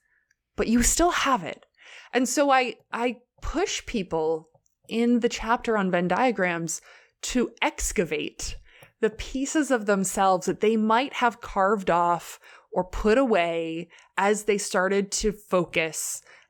but you still have it. And so I, I push people in the chapter on Venn diagrams to excavate the pieces of themselves that they might have carved off or put away as they started to focus